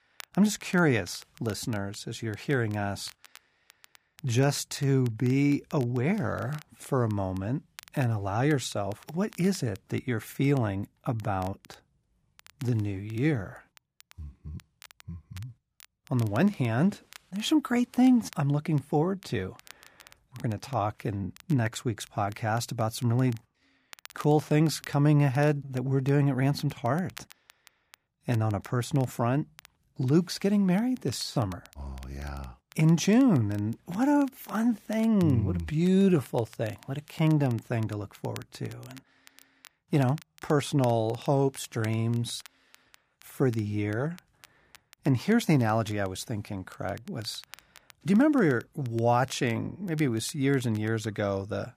I'm just curious, listeners, as you're hearing us, just to be aware for a moment and allow yourself what is it that you're feeling about the new year? Mm-hmm. Mm-hmm. On the one hand, there's some great things I'm looking forward to. We're going to talk in next week's podcast about some really cool things coming ahead that we're doing at Ransomed Heart. And on a personal front, Luke's getting married this summer. Oh, yeah. In June. And what a fun thing. Mm. What a beautiful thing. What a kingdom thing to look forward to. And, you know, personal hopes, dreams for the year. And here's the analogy I was thinking, Craig was. Do you remember watching? Maybe it was years and years ago. The